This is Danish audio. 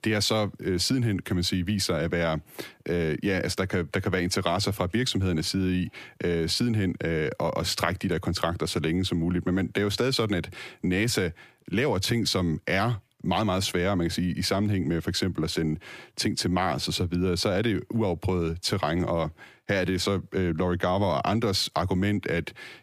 det er så sidenhen, kan man sige, viser at være... ja, altså, der, kan, der kan være interesser fra virksomhederne side i, sidenhen at og, og, strække de der kontrakter så længe som muligt. Men, men, det er jo stadig sådan, at NASA laver ting, som er meget, meget svære, man kan sige, i sammenhæng med for eksempel at sende ting til Mars og så videre, så er det uafprøvet terræn, og her er det så uh, Laurie Garver og andres argument, at